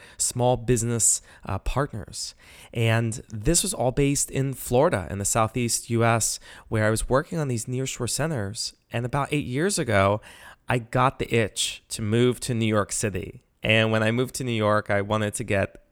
small business uh, partners and this was all based in florida in the southeast u.s where i was working on these nearshore centers and about eight years ago i got the itch to move to new york city and when i moved to new york i wanted to get